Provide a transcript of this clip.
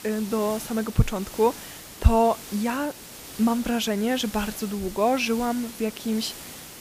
do samego początku, to ja mam wrażenie, że bardzo długo żyłam w jakimś